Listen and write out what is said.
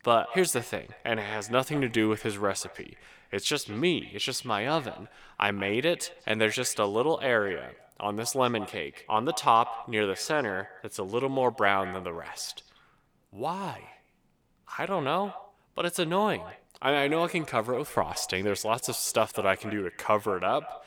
But here's the thing, and it has nothing to do with his recipe. It's just me, it's just my oven. I made it, and there's just a little area on this lemon cake on the top near the center that's a little more brown than the rest. Why? I don't know, but it's annoying. I, mean, I know I can cover it with frosting, there's lots of stuff that I can do to cover it up,